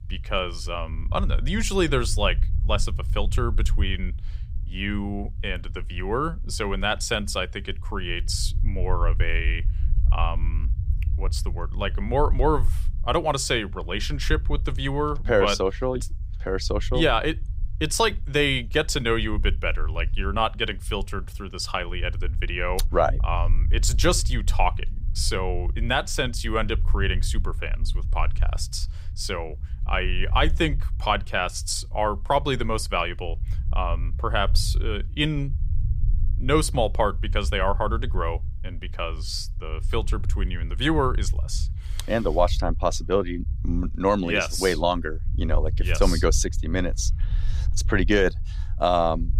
because um, i don't know usually there's like less of a filter between you and the viewer so in that sense i think it creates more of a um, what's the word like more more of i don't want to say relationship with the viewer parasocial parasocial yeah it it's like they get to know you a bit better. Like you're not getting filtered through this highly edited video. Right. Um, it's just you talking. So, in that sense, you end up creating super fans with podcasts. So, I, I think podcasts are probably the most valuable, um, perhaps uh, in no small part because they are harder to grow. And because the filter between you and the viewer is less, and the watch time possibility m- normally yes. is way longer. You know, like if someone yes. goes sixty minutes, that's pretty good. Um,